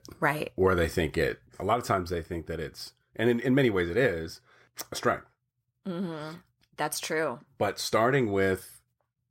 Right. Or they think it a lot of times they think that it's and in, in many ways it is a strength. Mm-hmm. That's true. But starting with